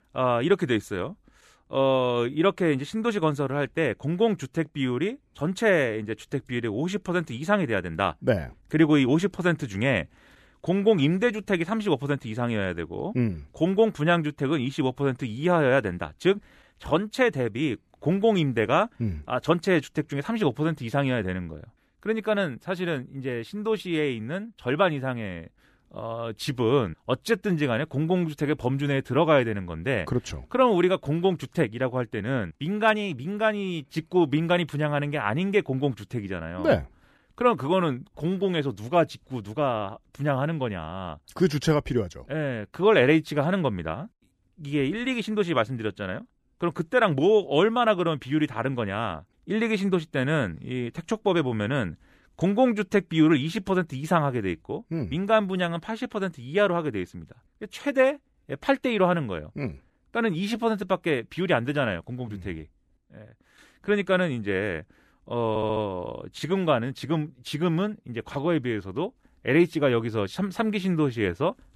아 이렇게 돼 있어요. 어 이렇게 이제 신도시 건설을 할때 공공주택 비율이 전체 이제 주택 비율의 50% 이상이 돼야 된다. 네. 그리고 이50% 중에 공공임대주택이 35% 이상이어야 되고, 음. 공공분양주택은 25% 이하여야 된다. 즉, 전체 대비 공공임대가, 음. 아, 전체 주택 중에 35% 이상이어야 되는 거예요. 그러니까는 사실은 이제 신도시에 있는 절반 이상의, 어, 집은, 어쨌든지 간에 공공주택의 범주 내에 들어가야 되는 건데, 그렇죠. 그럼 우리가 공공주택이라고 할 때는, 민간이, 민간이 짓고 민간이 분양하는 게 아닌 게 공공주택이잖아요. 네. 그럼 그거는 공공에서 누가 짓고 누가 분양하는 거냐. 그 주체가 필요하죠. 예, 그걸 LH가 하는 겁니다. 이게 1, 2기 신도시 말씀드렸잖아요. 그럼 그때랑 뭐, 얼마나 그런 비율이 다른 거냐. 1, 2기 신도시 때는 이 택촉법에 보면은 공공주택 비율을 20% 이상 하게 돼 있고, 음. 민간 분양은 80% 이하로 하게 돼 있습니다. 최대 8대2로 하는 거예요. 음. 그러니까는 20%밖에 비율이 안 되잖아요. 공공주택이. 음. 예. 그러니까는 이제, 어, 지금과는, 지금, 지금은 이제 과거에 비해서도 LH가 여기서 3기 신도시에서